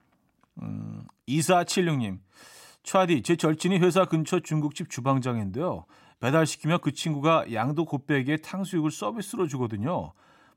2476 님, 차디, 제 절친이 회사 근처 중국집 주방장인데요. 배달시키면 그 친구가 양도 곱배기에 탕수육을 서비스로 주거든요.